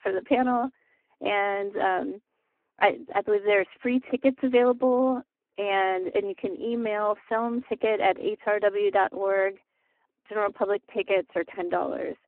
the panel and um, I, I believe there's free tickets available and, and you can email film ticket at hrw.org General public tickets are